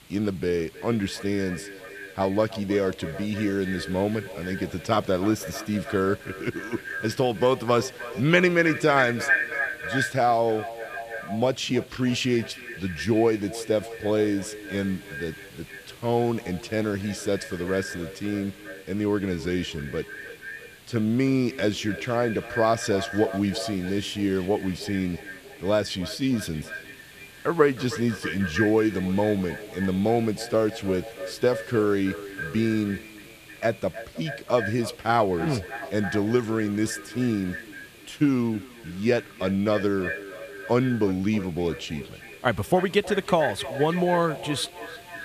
in the Bay, understands how lucky they are to be here in this moment. I think at the top of that list is Steve Kerr, who has told both of us many, many times just how. Much he appreciates the joy that Steph plays in the, the tone and tenor he sets for the rest of the team and the organization. But to me, as you're trying to process what we've seen this year and what we've seen the last few seasons, everybody just needs to enjoy the moment. And the moment starts with Steph Curry being at the peak of his powers mm. and delivering this team to yet another unbelievable achievement all right before we get to the calls one more just